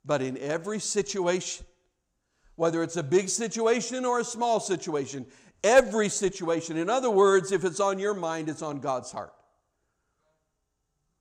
But in every situation, whether it's a big situation or a small situation, Every situation. In other words, if it's on your mind, it's on God's heart.